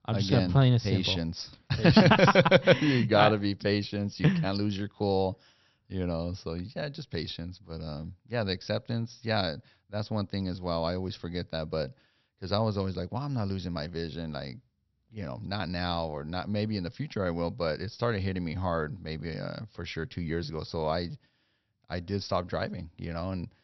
I'm Again, just saying, patience. patience. you got to be uh, patient. You can't lose your cool. You know, so yeah, just patience. But um, yeah, the acceptance, yeah, that's one thing as well. I always forget that, but because I was always like, well, I'm not losing my vision, like, you know, not now or not maybe in the future I will, but it started hitting me hard, maybe uh, for sure two years ago. So I, I did stop driving. You know, and